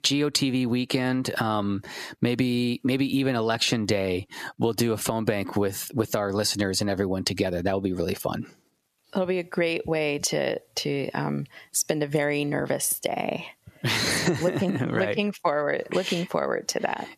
GeoTV weekend, um, maybe, maybe even election day, we'll do a phone bank with, with our listeners and everyone together. That will be really fun. It'll be a great way to, to, um, been a very nervous day looking, right. looking, forward, looking forward to that